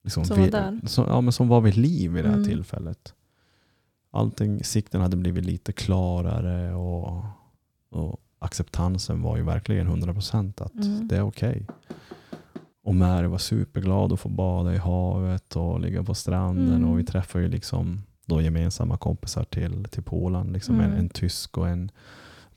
liksom som, som, ja, som var vid liv i det här mm. tillfället. Allting, Sikten hade blivit lite klarare och, och acceptansen var ju verkligen 100% att mm. det är okej. Okay. Och Mary var superglad att få bada i havet och ligga på stranden. Mm. och Vi träffade ju liksom då gemensamma kompisar till, till Poland, liksom mm. en, en tysk och en